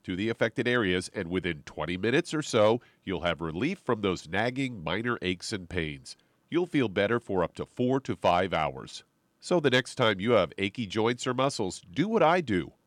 To the affected areas, and within 20 minutes or so, you'll have relief from those nagging, minor aches and pains. You'll feel better for up to four to five hours. So, the next time you have achy joints or muscles, do what I do